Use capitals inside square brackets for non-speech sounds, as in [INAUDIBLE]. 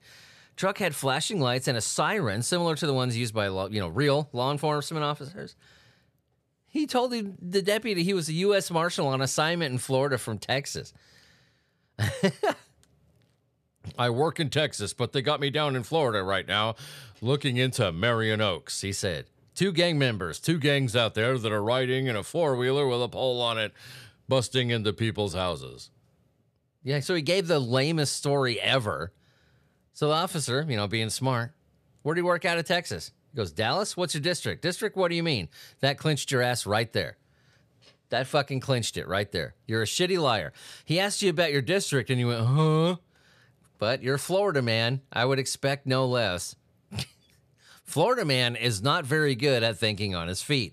Truck had flashing lights and a siren similar to the ones used by you know real law enforcement officers. He told the deputy he was a U.S. marshal on assignment in Florida from Texas. [LAUGHS] I work in Texas, but they got me down in Florida right now looking into Marion Oaks. He said, Two gang members, two gangs out there that are riding in a four wheeler with a pole on it busting into people's houses. Yeah, so he gave the lamest story ever. So the officer, you know, being smart, where do you work out of Texas? He goes, Dallas? What's your district? District? What do you mean? That clinched your ass right there. That fucking clinched it right there. You're a shitty liar. He asked you about your district and you went, huh? But you're Florida man. I would expect no less. [LAUGHS] Florida man is not very good at thinking on his feet.